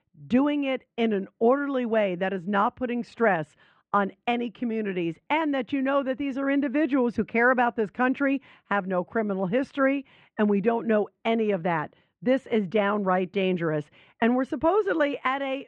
doing it in an orderly way that is not putting stress on any communities and that you know that these are individuals who care about this country, have no criminal history and we don't know any of that. This is downright dangerous and we're supposedly at a